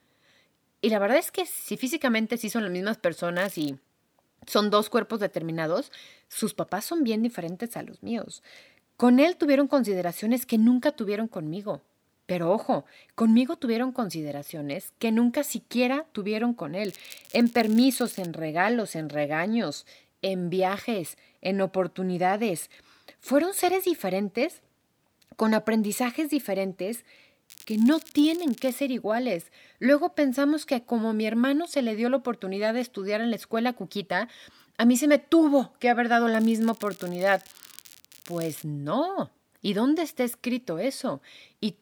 Y la verdad es que sí, físicamente sí son las mismas personas y... Son dos cuerpos determinados, sus papás son bien diferentes a los míos. Con él tuvieron consideraciones que nunca tuvieron conmigo. Pero ojo, conmigo tuvieron consideraciones que nunca siquiera tuvieron con él en permisos, en regalos, en regaños, en viajes, en oportunidades. Fueron seres diferentes, con aprendizajes diferentes. Que no tienen que ser iguales. Luego pensamos que, como mi hermano se le dio la oportunidad de estudiar en la escuela Cuquita, a mí se me tuvo que haber dado la misma oportunidad. Pues no. ¿Y dónde está escrito eso? Y